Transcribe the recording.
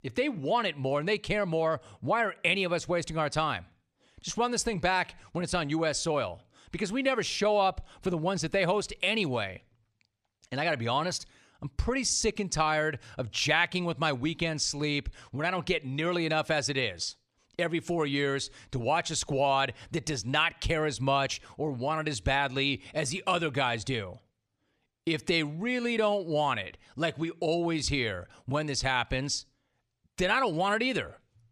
If they want it more and they care more, why are any of us wasting our time? Just run this thing back when it's on US soil because we never show up for the ones that they host anyway. And I gotta be honest, I'm pretty sick and tired of jacking with my weekend sleep when I don't get nearly enough as it is every four years to watch a squad that does not care as much or want it as badly as the other guys do. If they really don't want it, like we always hear when this happens, then I don't want it either.